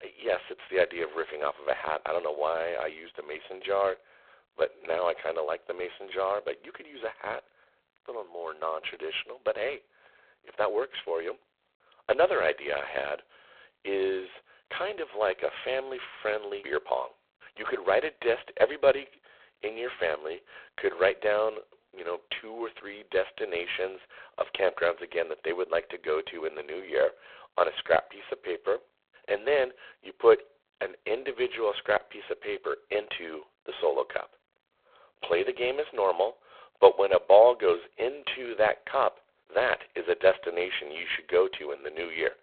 Yes, it's the idea of riffing off of a hat. I don't know why I used a mason jar, but now I kind of like the mason jar. But you could use a hat, a little more non traditional. But hey, if that works for you. Another idea I had is. Kind of like a family friendly beer pong, you could write a list. Dest- Everybody in your family could write down, you know, two or three destinations of campgrounds again that they would like to go to in the new year on a scrap piece of paper, and then you put an individual scrap piece of paper into the solo cup. Play the game as normal, but when a ball goes into that cup, that is a destination you should go to in the new year.